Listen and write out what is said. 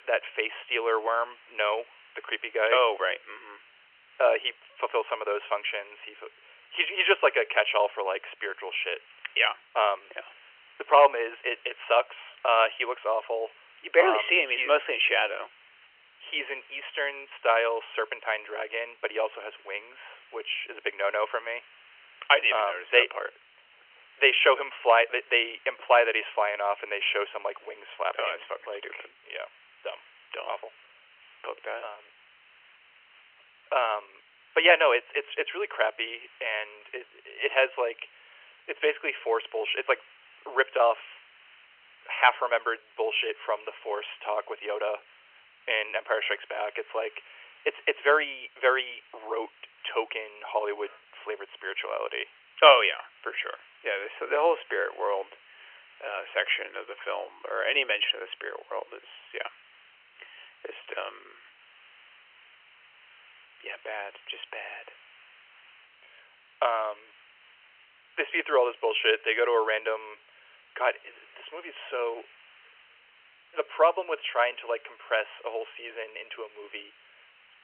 that face stealer worm, no, the creepy guy. Oh right, mm-hmm. uh, he fulfills some of those functions. He he he's just like a catch all for like spiritual shit. Yeah. Um, yeah. the problem is it it sucks. Uh, he looks awful. You barely um, see him. He's, he's mostly in shadow. He's an Eastern style serpentine dragon, but he also has wings, which is a big no no for me. I didn't even um, notice they, that part. They show him fly. They, they imply that he's flying off, and they show some like wings flapping. Oh, that's fucking like, stupid. Yeah. Dumb. Dumb. Awful. Fuck that. Um, um. But yeah, no. It's it's it's really crappy, and it it has like, it's basically force bullshit. It's like ripped off, half remembered bullshit from the force talk with Yoda. In Empire Strikes Back, it's like, it's it's very very rote, token Hollywood flavored spirituality. Oh yeah, for sure. Yeah, this the whole spirit world uh, section of the film, or any mention of the spirit world is yeah, just um, yeah, bad, just bad. Um, they speed through all this bullshit. They go to a random, God, this movie is so. The problem with trying to like compress a whole season into a movie,